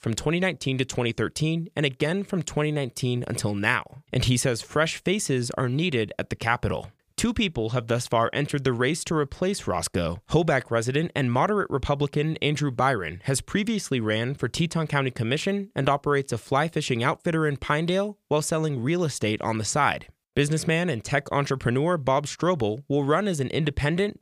from 2019 to 2013 and again from 2019 until now. And he says fresh faces are needed at the Capitol. Two people have thus far entered the race to replace Roscoe. Hoback resident and moderate Republican Andrew Byron has previously ran for Teton County Commission and operates a fly fishing outfitter in Pinedale while selling real estate on the side. Businessman and tech entrepreneur Bob Strobel will run as an independent